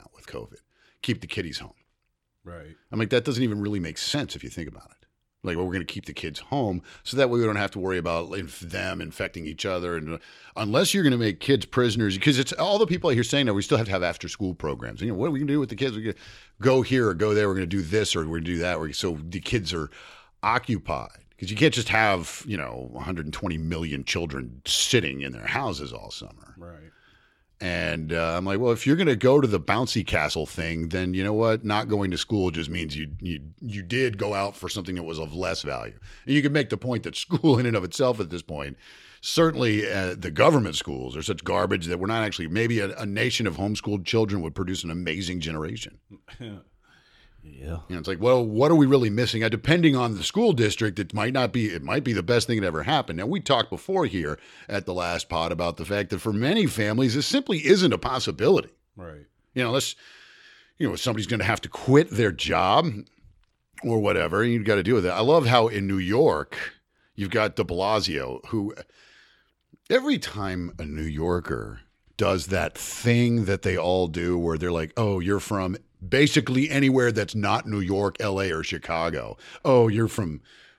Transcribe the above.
with COVID. Keep the kiddies home, right? I'm like that doesn't even really make sense if you think about it. Like well, we're going to keep the kids home so that way we don't have to worry about like, them infecting each other. And uh, unless you're going to make kids prisoners, because it's all the people out here saying that we still have to have after school programs. You know what are we going to do with the kids? We going to go here or go there. We're going to do this or we're going to do that. Or so the kids are occupied. Because you can't just have you know 120 million children sitting in their houses all summer, right? And uh, I'm like, well, if you're going to go to the bouncy castle thing, then you know what? Not going to school just means you you, you did go out for something that was of less value. And You could make the point that school, in and of itself, at this point, certainly uh, the government schools are such garbage that we're not actually maybe a, a nation of homeschooled children would produce an amazing generation. Yeah. And you know, it's like, well, what are we really missing? Now, depending on the school district, it might not be it might be the best thing that ever happened. Now we talked before here at The Last Pod about the fact that for many families this simply isn't a possibility. Right. You know, let's you know, somebody's gonna have to quit their job or whatever, and you've got to deal with that. I love how in New York you've got de Blasio who every time a New Yorker does that thing that they all do where they're like, Oh, you're from Basically, anywhere that's not New York, LA, or Chicago. Oh, you're from